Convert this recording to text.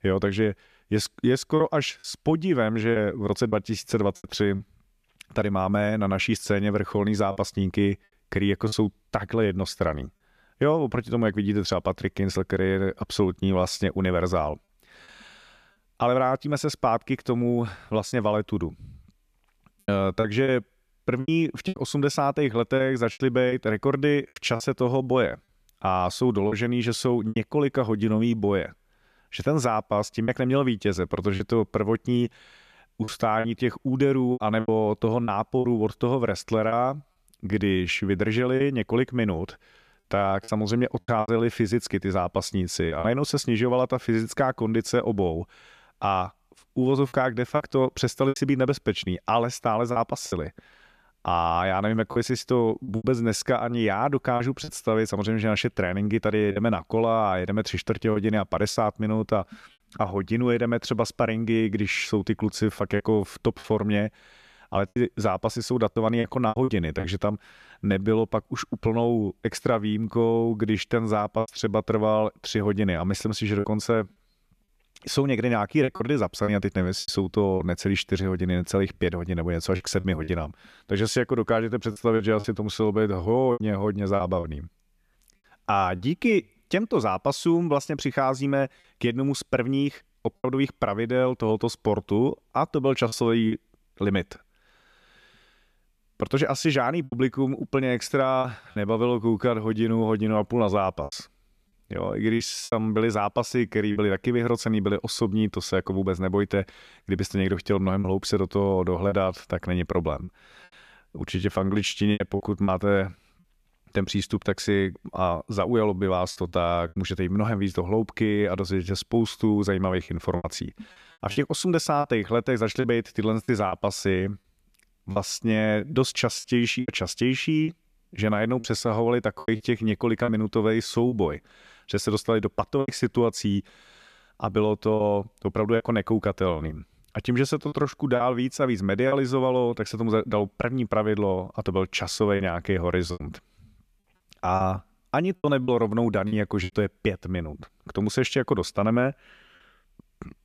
Jo, takže je, je skoro až s podívem, že v roce 2023 tady máme na naší scéně vrcholní zápasníky, který jako jsou takhle jednostraný. Jo, oproti tomu, jak vidíte třeba Patrick Kinsl, který je absolutní vlastně univerzál. Ale vrátíme se zpátky k tomu vlastně valetudu. E, takže první v těch 80. letech začaly být rekordy v čase toho boje. A jsou doložený, že jsou několika hodinový boje. Že ten zápas, tím jak neměl vítěze, protože to prvotní, ustání těch úderů anebo toho náporu od toho wrestlera, když vydrželi několik minut, tak samozřejmě odcházeli fyzicky ty zápasníci a najednou se snižovala ta fyzická kondice obou a v úvozovkách de facto přestali si být nebezpeční, ale stále zápasili. A já nevím, jako jestli si to vůbec dneska ani já dokážu představit. Samozřejmě, že naše tréninky, tady jedeme na kola a jedeme tři čtvrtě hodiny a 50 minut a a hodinu jedeme třeba sparingy, když jsou ty kluci fakt jako v top formě, ale ty zápasy jsou datované jako na hodiny, takže tam nebylo pak už úplnou extra výjimkou, když ten zápas třeba trval tři hodiny a myslím si, že dokonce jsou někde nějaké rekordy zapsané a teď nevím, jestli jsou to necelých 4 hodiny, necelých 5 hodin nebo něco až k 7 hodinám. Takže si jako dokážete představit, že asi to muselo být hodně, hodně zábavný. A díky těmto zápasům vlastně přicházíme k jednomu z prvních opravdových pravidel tohoto sportu a to byl časový limit. Protože asi žádný publikum úplně extra nebavilo koukat hodinu, hodinu a půl na zápas. Jo, I když tam byly zápasy, které byly taky vyhrocené, byly osobní, to se jako vůbec nebojte. Kdybyste někdo chtěl mnohem se do toho dohledat, tak není problém. Určitě v angličtině, pokud máte ten přístup, tak si a zaujalo by vás to tak, můžete jít mnohem víc do hloubky a dozvědět se spoustu zajímavých informací. A v těch 80. letech začaly být tyhle zápasy vlastně dost častější a častější, že najednou přesahovali takových těch několika minutovej souboj, že se dostali do patových situací a bylo to opravdu jako nekoukatelný. A tím, že se to trošku dál víc a víc medializovalo, tak se tomu dal první pravidlo a to byl časový nějaký horizont a ani to nebylo rovnou daný, jako že to je pět minut. K tomu se ještě jako dostaneme,